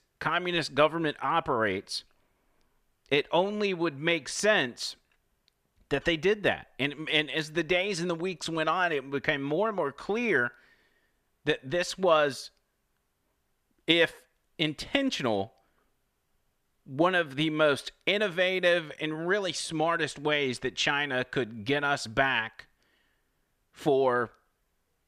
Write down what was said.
communist government operates, it only would make sense. That they did that. And, and as the days and the weeks went on, it became more and more clear that this was, if intentional, one of the most innovative and really smartest ways that China could get us back for